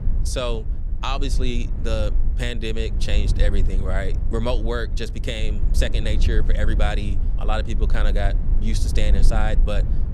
so obviously the pandemic changed everything right remote work just became second nature for everybody a lot of people kind of got used to staying inside but